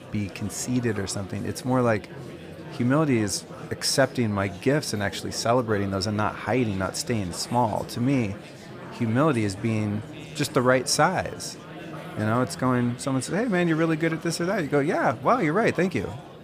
be conceited or something." It's more like humility is accepting my gifts and actually celebrating those and not hiding, not staying small. To me, humility is being just the right size. You know, it's going. Someone says, "Hey, man, you're really good at this or that." You go, "Yeah, wow, well, you're right. Thank you.